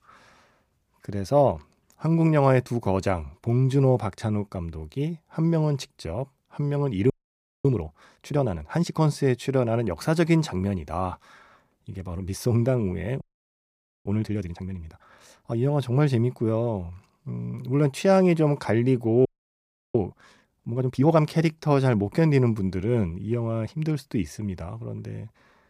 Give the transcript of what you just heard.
그래서 한국 영화의 두 거장, 봉준호, 박찬욱 감독이 한 명은 직접, 한 명은 이름으로 출연하는, 한 시퀀스에 출연하는 역사적인 장면이다. 이게 바로 미송당 후에 오늘 들려드린 장면입니다. 아, 이 영화 정말 재밌고요. 음, 물론 취향이 좀 갈리고 뭔가 좀 비호감 캐릭터 잘못 견디는 분들은 이 영화 힘들 수도 있습니다. 그런데